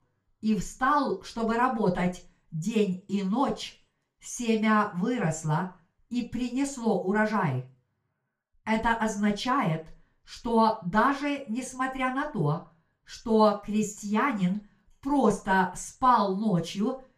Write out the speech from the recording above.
и встал, чтобы работать день и ночь, семя выросло и принесло урожай. Это означает, что даже несмотря на то, что крестьянин просто спал ночью